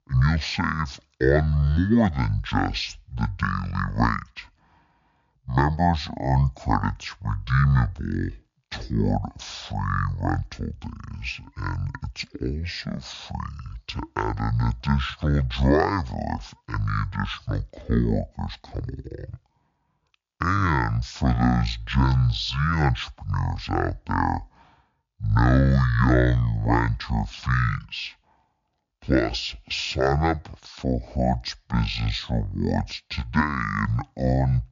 and you'll save on more than just the daily rate members earn credits redeemable toward free rental days and it's also free to add an additional driver if any additional co-workers come along and for those gen z entrepreneurs out there no young renter fees plus sign up for hertz business rewards today and earn